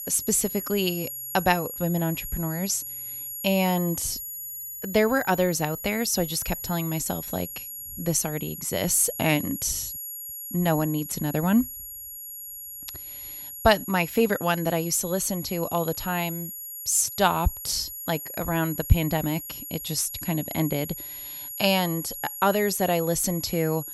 specifically about women entrepreneurs. And there were others out there. So, I just kept telling myself, like, this already exists and no one needs another one. But my favorite one that I used to listen to all the time stopped like around the pandemic. It just kind of ended. And others that I listened to